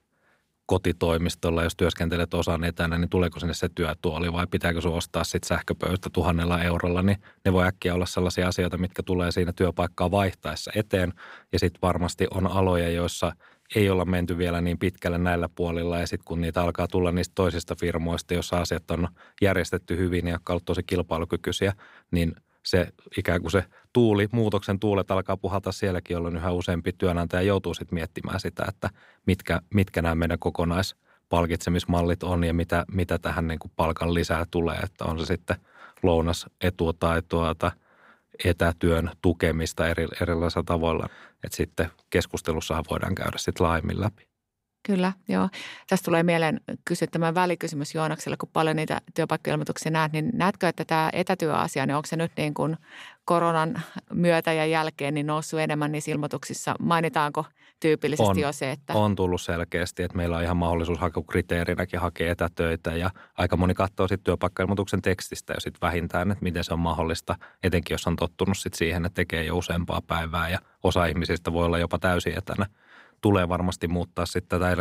kotitoimistolla, jos työskentelet osan etänä, niin tuleeko sinne se työtuoli vai pitääkö sinun ostaa sit sähköpöystä tuhannella eurolla, niin ne voi äkkiä olla sellaisia asioita, mitkä tulee siinä työpaikkaa vaihtaessa eteen. Ja sitten varmasti on aloja, joissa ei olla menty vielä niin pitkälle näillä puolilla. Ja sitten kun niitä alkaa tulla niistä toisista firmoista, joissa asiat on järjestetty hyvin niin ja kautta tosi kilpailukykyisiä, niin se ikään kuin se tuuli, muutoksen tuulet alkaa puhata sielläkin, jolloin yhä useampi työnantaja joutuu sitten miettimään sitä, että mitkä, mitkä nämä meidän kokonaispalkitsemismallit on ja mitä, mitä tähän niin kuin palkan lisää tulee, että on se sitten lounas tai tuota etätyön tukemista eri, erilaisilla tavoilla, että sitten keskustelussahan voidaan käydä sitten laajemmin läpi. Kyllä, joo. Tässä tulee mieleen kysyttämään välikysymys Joonakselle, kun paljon niitä työpaikkailmoituksia näet, niin näetkö, että tämä etätyöasia, niin onko se nyt niin kuin koronan myötä ja jälkeen niin noussut enemmän niissä ilmoituksissa? Mainitaanko tyypillisesti on. jo se, että... On tullut selkeästi, että meillä on ihan mahdollisuus hakea kriteerinäkin hakea etätöitä ja aika moni katsoo sitten työpaikkailmoituksen tekstistä ja sitten vähintään, että miten se on mahdollista, etenkin jos on tottunut sitten siihen, että tekee jo useampaa päivää ja osa ihmisistä voi olla jopa täysin etänä. Tulee varmasti muuttaa sitten